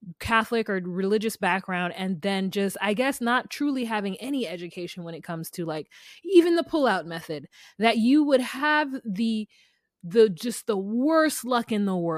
Catholic or religious background and then just, I guess, not truly having any education when it comes to like even the pullout method? That you would have the the just the worst luck in the